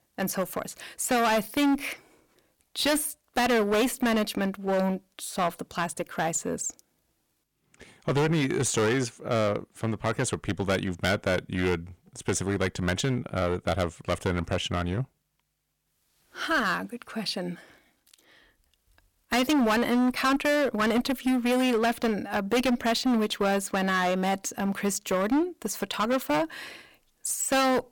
and so forth. So I think just better waste management won't solve the plastic crisis. Are there any stories uh, from the podcast or people that you've met that you would specifically like to mention uh, that have left an impression on you? Ah, huh, good question. I think one encounter, one interview, really left an, a big impression, which was when I met um, Chris Jordan, this photographer. So,